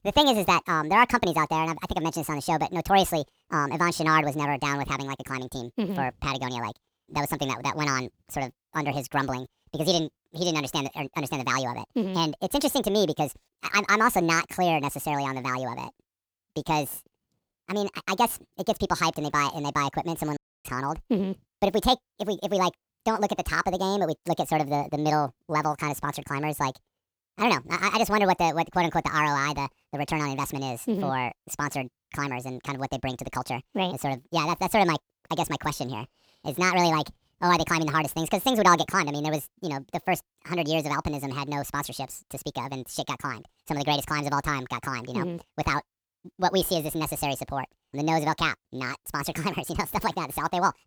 the thing is is that um, there are companies out there and I've, I think I've mentioned this on the show but notoriously um Ivan was never down with having like a climbing team mm-hmm. for Patagonia like that was something that that went on sort of under his grumbling because he didn't he didn't understand the or understand the value of it mm-hmm. and it's interesting to me because I I'm also not clear necessarily on the value of it because I mean, I, I guess it gets people hyped, and they buy and they buy equipment. Someone Honnold. Mm-hmm. But if we take if we if we like don't look at the top of the game, but we look at sort of the the middle level kind of sponsored climbers, like I don't know. I I just wonder what the what the quote unquote the ROI the the return on investment is mm-hmm. for sponsored climbers and kind of what they bring to the culture. Right. Is sort of yeah. That's that's sort of my. I guess my question here is not really like, oh, are they climbing the hardest things? Because things would all get climbed. I mean, there was, you know, the first hundred years of alpinism had no sponsorships to speak of and shit got climbed. Some of the greatest climbs of all time got climbed, you know, mm-hmm. without what we see as this necessary support. The nose of El Cap, not sponsored climbers, you know, stuff like that. The South Day Wall,